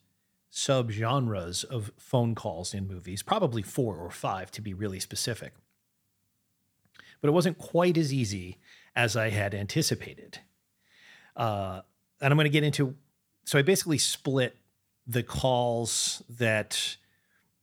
subgenres of phone calls in movies probably four or five to be really specific but it wasn't quite as easy as i had anticipated uh, and i'm going to get into so i basically split the calls that